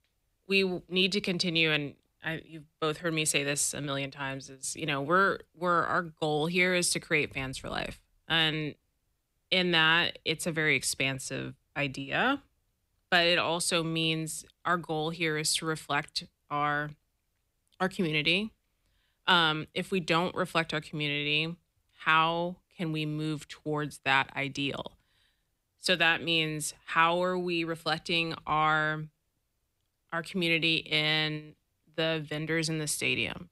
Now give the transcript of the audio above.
we need to continue and. I, you've both heard me say this a million times is, you know, we're, we're, our goal here is to create fans for life. And in that, it's a very expansive idea, but it also means our goal here is to reflect our, our community. Um, if we don't reflect our community, how can we move towards that ideal? So that means, how are we reflecting our, our community in, the vendors in the stadium.